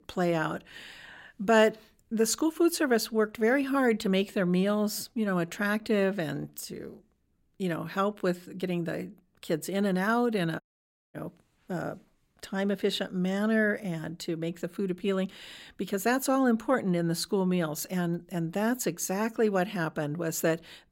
play out. But the school food service worked very hard to make their meals, you know, attractive and to you know help with getting the kids in and out in a know a time efficient manner and to make the food appealing because that's all important in the school meals and And that's exactly what happened was that